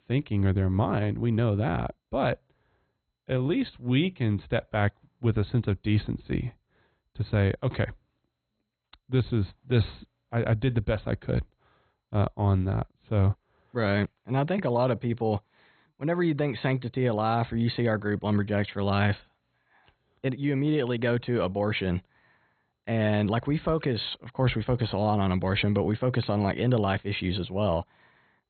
thinking or their mind. We know that. But at least we can step back with a sense of decency to say, okay, this is this, I, I did the best I could uh, on that. So. Right. And I think a lot of people, whenever you think sanctity of life or you see our group Lumberjacks for Life, it, you immediately go to abortion. And like we focus, of course, we focus a lot on abortion, but we focus on like end of life issues as well.